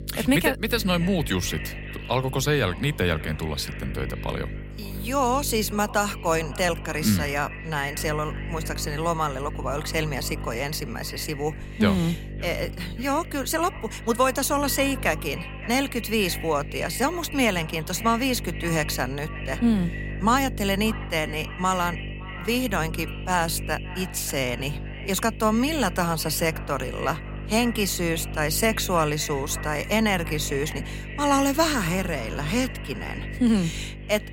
Et mikä... Miten noin muut jussit, alkoko jäl- niiden jälkeen tulla sitten töitä paljon? Joo, siis mä tahkoin telkkarissa mm. ja näin. Siellä on muistaakseni lomalle lokuva, oliko selmiä sikojen ensimmäisen sivu. Mm. Ee, joo, kyllä se loppu. Mutta voitaisiin olla se ikäkin. 45-vuotias. Se on musta mielenkiintoista. Mä oon 59 nyt. Mm. Mä ajattelen itteeni, mä alan Vihdoinkin päästä itseeni. Jos katsoo millä tahansa sektorilla, henkisyys tai seksuaalisuus tai energisyys, niin mä olen vähän hereillä, hetkinen. Mm. Et